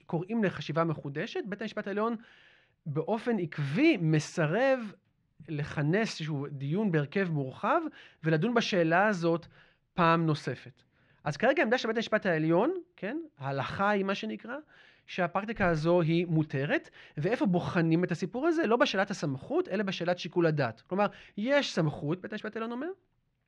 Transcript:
שחוש... לחשיבה מחודשת, בית המשפט העליון באופן עקבי מסרב לכנס איזשהו דיון בהרכב מורחב ולדון בשאלה הזאת פעם נוספת. אז כרגע העמדה של בית המשפט העליון, כן, ההלכה היא מה שנקרא, שהפרקטיקה הזו היא מותרת, ואיפה בוחנים את הסיפור הזה? לא בשאלת הסמכות, אלא בשאלת שיקול הדעת. כלומר, יש סמכות, בית המשפט העליון אומר,